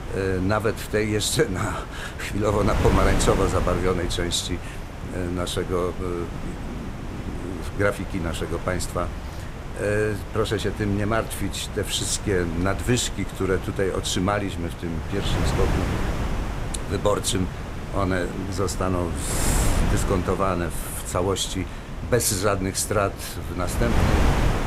nawet w tej jeszcze na chwilowo na pomarańczowo zabarwionej części naszego, grafiki naszego Państwa. Proszę się tym nie martwić, te wszystkie nadwyżki, które tutaj otrzymaliśmy w tym pierwszym skoku wyborczym, one zostaną zdyskontowane w całości bez żadnych strat w następnych